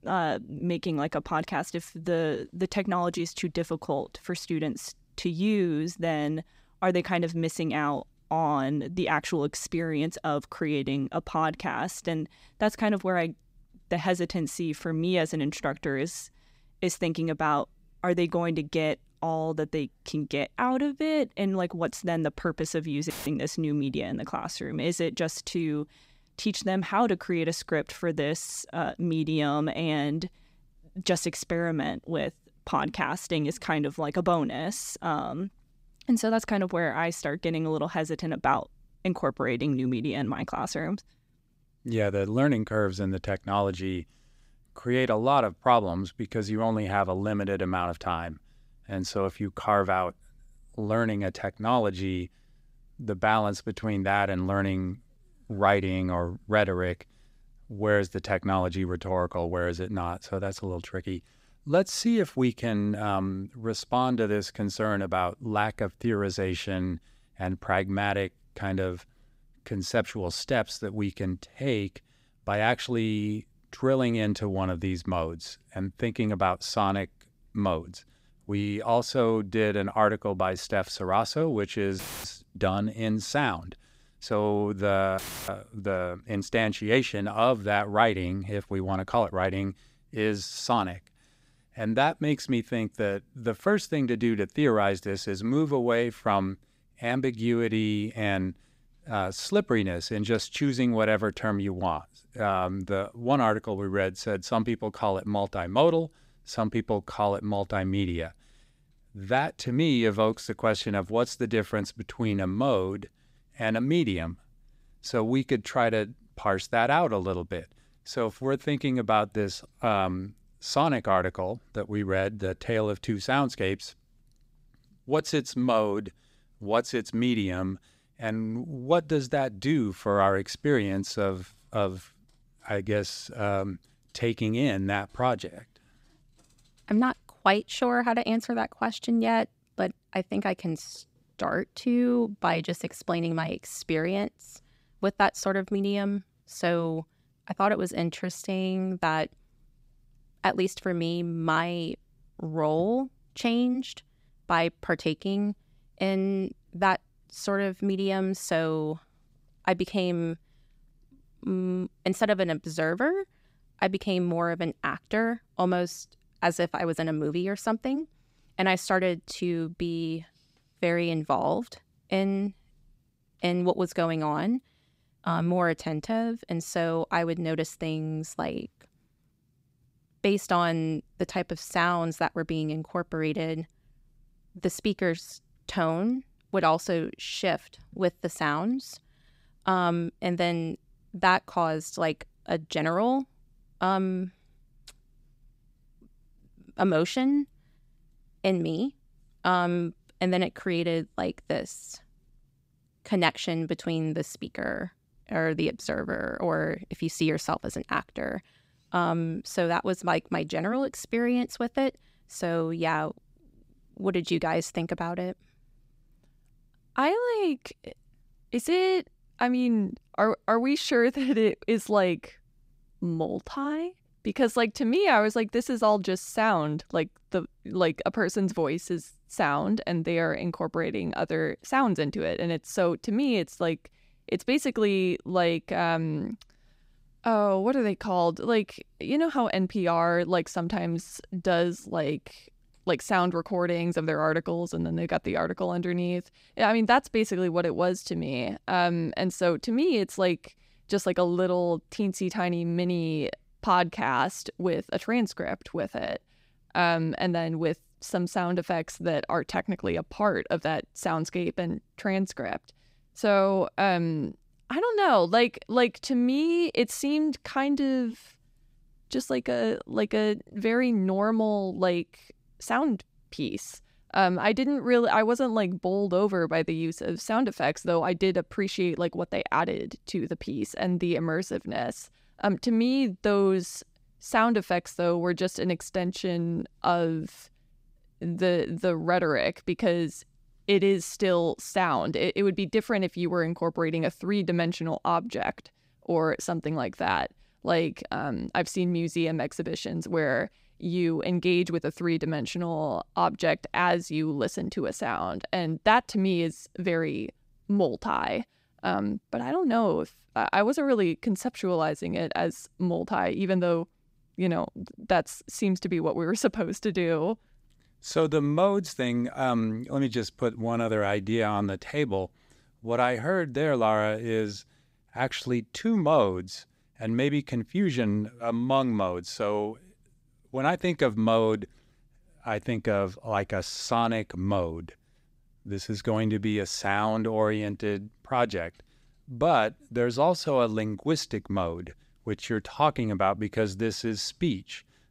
uh, making like a podcast, if the the technology is too difficult for students to use, then are they kind of missing out? on the actual experience of creating a podcast and that's kind of where i the hesitancy for me as an instructor is is thinking about are they going to get all that they can get out of it and like what's then the purpose of using this new media in the classroom is it just to teach them how to create a script for this uh, medium and just experiment with podcasting is kind of like a bonus um, and so that's kind of where I start getting a little hesitant about incorporating new media in my classrooms. Yeah, the learning curves in the technology create a lot of problems because you only have a limited amount of time. And so if you carve out learning a technology, the balance between that and learning writing or rhetoric, where's the technology rhetorical, where is it not? So that's a little tricky. Let's see if we can um, respond to this concern about lack of theorization and pragmatic kind of conceptual steps that we can take by actually drilling into one of these modes and thinking about sonic modes. We also did an article by Steph Serasso, which is done in sound. So, the, the instantiation of that writing, if we want to call it writing, is sonic. And that makes me think that the first thing to do to theorize this is move away from ambiguity and uh, slipperiness in just choosing whatever term you want. Um, the one article we read said some people call it multimodal, some people call it multimedia. That to me evokes the question of what's the difference between a mode and a medium. So we could try to parse that out a little bit. So if we're thinking about this. Um, sonic article that we read the tale of two soundscapes what's its mode what's its medium and what does that do for our experience of of i guess um, taking in that project i'm not quite sure how to answer that question yet but i think i can start to by just explaining my experience with that sort of medium so i thought it was interesting that at least for me my role changed by partaking in that sort of medium so i became instead of an observer i became more of an actor almost as if i was in a movie or something and i started to be very involved in in what was going on uh, more attentive and so i would notice things like Based on the type of sounds that were being incorporated, the speaker's tone would also shift with the sounds. Um, and then that caused like a general um, emotion in me. Um, and then it created like this connection between the speaker or the observer, or if you see yourself as an actor. Um so that was like my general experience with it. So yeah, what did you guys think about it? I like is it I mean are are we sure that it is like multi? Because like to me, I was like this is all just sound, like the like a person's voice is sound and they are incorporating other sounds into it and it's so to me it's like it's basically like um Oh, what are they called? Like, you know how NPR like sometimes does like like sound recordings of their articles and then they got the article underneath. I mean, that's basically what it was to me. Um and so to me it's like just like a little teensy tiny mini podcast with a transcript with it. Um and then with some sound effects that are technically a part of that soundscape and transcript. So, um I don't know. Like, like to me, it seemed kind of just like a like a very normal like sound piece. Um, I didn't really. I wasn't like bowled over by the use of sound effects, though. I did appreciate like what they added to the piece and the immersiveness. Um, to me, those sound effects though were just an extension of the the rhetoric because. It is still sound. It, it would be different if you were incorporating a three dimensional object or something like that. Like, um, I've seen museum exhibitions where you engage with a three dimensional object as you listen to a sound. And that to me is very multi. Um, but I don't know if I wasn't really conceptualizing it as multi, even though, you know, that seems to be what we were supposed to do. So, the modes thing, um, let me just put one other idea on the table. What I heard there, Lara, is actually two modes and maybe confusion among modes. So, when I think of mode, I think of like a sonic mode. This is going to be a sound oriented project. But there's also a linguistic mode, which you're talking about because this is speech.